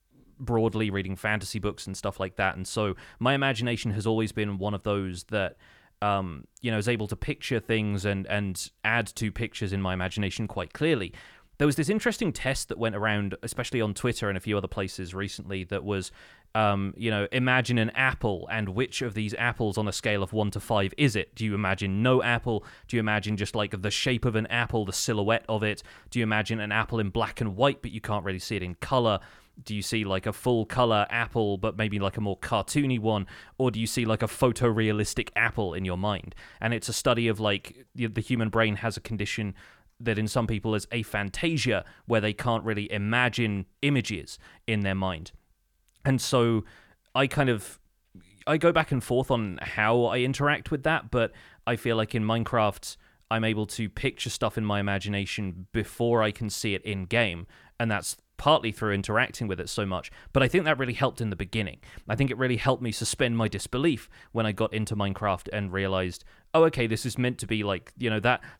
broadly reading fantasy books and stuff like that and so my imagination has always been one of those that um, you know is able to picture things and and add to pictures in my imagination quite clearly there was this interesting test that went around especially on twitter and a few other places recently that was um, you know, imagine an apple, and which of these apples on a scale of one to five is it? Do you imagine no apple? Do you imagine just like the shape of an apple, the silhouette of it? Do you imagine an apple in black and white, but you can't really see it in color? Do you see like a full color apple, but maybe like a more cartoony one? Or do you see like a photorealistic apple in your mind? And it's a study of like the human brain has a condition that in some people is aphantasia, where they can't really imagine images in their mind and so i kind of i go back and forth on how i interact with that but i feel like in minecraft i'm able to picture stuff in my imagination before i can see it in game and that's partly through interacting with it so much but i think that really helped in the beginning i think it really helped me suspend my disbelief when i got into minecraft and realized oh okay this is meant to be like you know that